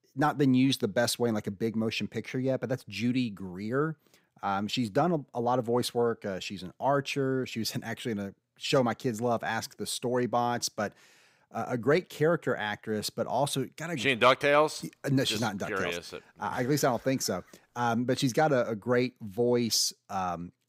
not been used the best way in like a big motion picture yet. But that's Judy Greer. Um, she's done a, a lot of voice work. Uh, she's an Archer. She was an, actually in a show my kids love, Ask the Story Storybots. But uh, a great character actress. But also got a Jean Ducktails. Uh, no, Just she's not in Ducktails. Uh, at least I don't think so. Um, but she's got a, a great voice, um,